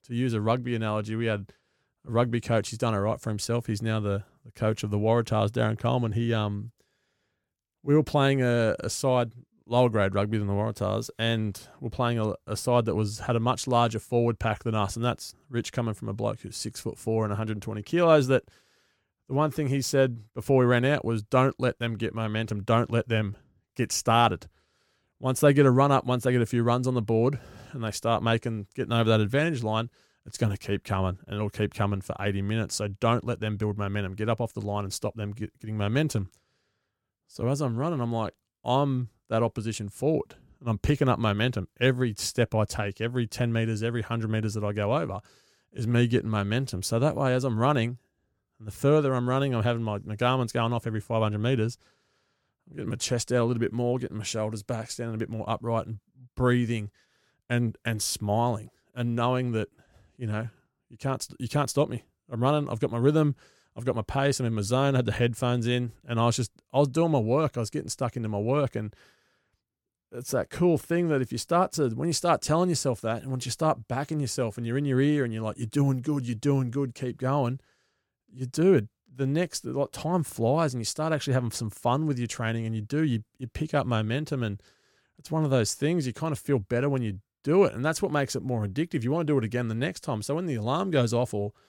to use a rugby analogy. We had a rugby coach. He's done it right for himself. He's now the the coach of the Waratahs. Darren Coleman. He um, we were playing a a side lower grade rugby than the Waratahs, and we're playing a, a side that was had a much larger forward pack than us. And that's Rich coming from a bloke who's six foot four and 120 kilos. That the one thing he said before we ran out was, don't let them get momentum. Don't let them get started. Once they get a run up, once they get a few runs on the board and they start making, getting over that advantage line, it's going to keep coming and it'll keep coming for 80 minutes. So don't let them build momentum. Get up off the line and stop them getting momentum. So as I'm running, I'm like, I'm that opposition forward and I'm picking up momentum. Every step I take, every 10 meters, every 100 meters that I go over is me getting momentum. So that way, as I'm running, and the further I'm running, I'm having my, my Garmin's going off every 500 meters. Getting my chest out a little bit more, getting my shoulders back, standing a bit more upright, and breathing, and and smiling, and knowing that, you know, you can't you can't stop me. I'm running. I've got my rhythm, I've got my pace. I'm in my zone. I had the headphones in, and I was just I was doing my work. I was getting stuck into my work, and it's that cool thing that if you start to when you start telling yourself that, and once you start backing yourself, and you're in your ear, and you're like you're doing good, you're doing good, keep going, you do it. The next the time flies, and you start actually having some fun with your training, and you do, you, you pick up momentum, and it's one of those things you kind of feel better when you do it. And that's what makes it more addictive. You want to do it again the next time. So, when the alarm goes off, or